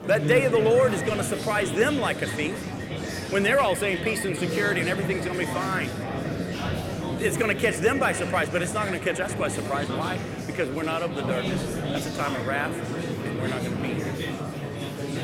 That day of the Lord is going to surprise them like a thief when they're all saying peace and security and everything's going to be fine. It's going to catch them by surprise, but it's not going to catch us by surprise. Why? Because we're not of the darkness. That's a time of wrath and we're not going to be here.